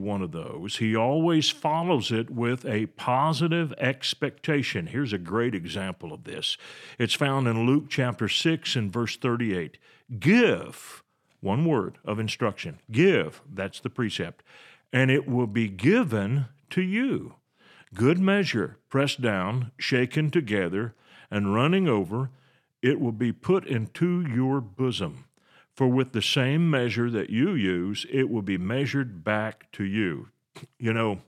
one of those he always follows it with a positive expectation here's a great example of this it's found in luke chapter 6 and verse 38 give one word of instruction. Give, that's the precept, and it will be given to you. Good measure, pressed down, shaken together, and running over, it will be put into your bosom. For with the same measure that you use, it will be measured back to you. You know, uh,